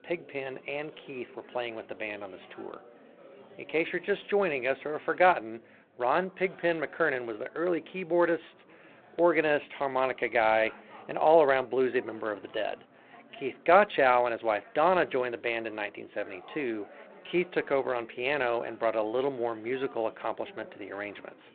Pigpen and Keith were playing with the band on this tour. In case you're just joining us or have forgotten, Ron Pigpen McKernan was the early keyboardist organist harmonica guy and all-around bluesy member of the Dead. Keith Gotchow and his wife Donna joined the band in 1972. Keith took over on piano and brought a little more musical accomplishment to the arrangements.